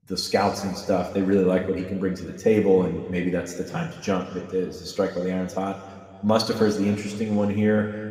the scouts and stuff, they really like what he can bring to the table. And maybe that's the time to jump. It is a strike while the iron's hot. Mustafa is the interesting one here